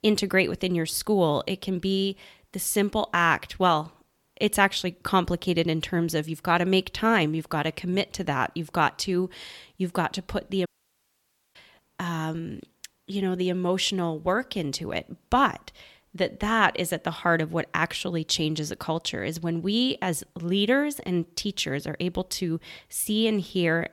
integrate within your school. It can be. The simple act. Well, it's actually complicated in terms of you've got to make time, you've got to commit to that, you've got to, you've got to put the emotional, um, you know, the emotional work into it, but that that is at the heart of what actually changes a culture is when we as leaders and teachers are able to see and hear